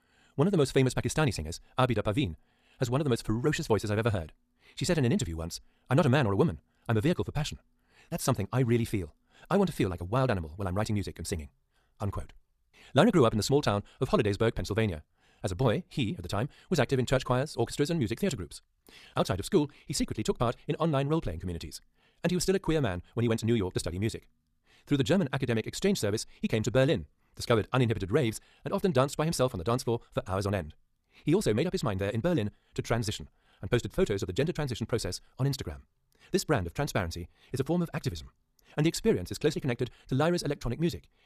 "One of the most famous Pakistani singers, Abida Parveen, has one of the most ferocious voices I've ever heard." She said in an interview once, "I'm not a man or a woman; I'm a vehicle for passion. That's something I really feel. I want to feel like a wild animal while I'm writing music and singing." Unquote. Lyra grew up in the small town of Hollidaysburg, Pennsylvania. As a boy, he, at the time, was active in church choirs, orchestras, and music theatre groups. Outside of school, he secretly took part in online role playing communities. And he was still a queer man when he went to New York to study music. Through the German Academic Exchange Service, he came to Berlin, discovered uninhibited raves, and often danced by himself on the dance floor for hours on end. He also made up his mind there in Berlin to transition and posted photos of the gender transition process on instagram this brand of transparency is a form of activism and the experience is closely connected to lyra's electronic music